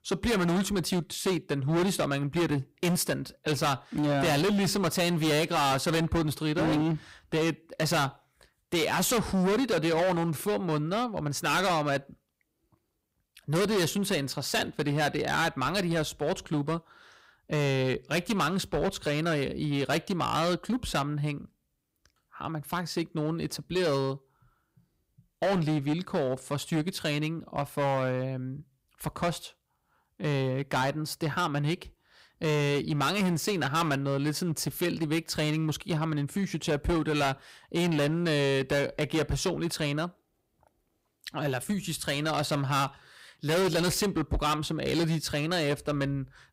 så bliver man ultimativt set den hurtigste, og man bliver det instant. Altså, yeah. Det er lidt ligesom at tage en Viagra og så vente på den strid. Mm. Det, altså, det er så hurtigt, og det er over nogle få måneder, hvor man snakker om, at noget af det, jeg synes er interessant ved det her, det er, at mange af de her sportskluber, øh, rigtig mange sportsgrener i rigtig meget klubsammenhæng, har man faktisk ikke nogen etablerede ordentlige vilkår for styrketræning og for, øh, for kost øh, guidance. Det har man ikke. Øh, I mange hensener har man noget lidt sådan tilfældig træning. Måske har man en fysioterapeut eller en eller anden, øh, der agerer personlig træner eller fysisk træner, og som har lavet et eller andet simpelt program, som alle de træner efter, men